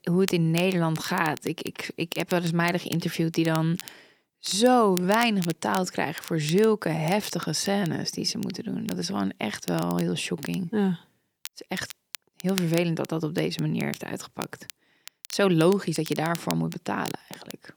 hoe het in Nederland gaat, ik, ik, ik heb wel eens mij geïnterviewd die dan zo weinig betaald krijgen voor zulke heftige scènes die ze moeten doen. Dat is gewoon echt wel heel shocking. Ja. Echt heel vervelend dat dat op deze manier heeft uitgepakt. Zo logisch dat je daarvoor moet betalen, eigenlijk.